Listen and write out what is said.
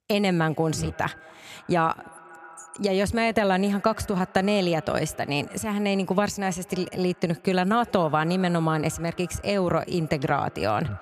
enemmän kuin sitä. Ja ja jos me ajatellaan ihan 2014, niin sehän ei niin kuin varsinaisesti liittynyt kyllä NATO, vaan nimenomaan esimerkiksi eurointegraatioon.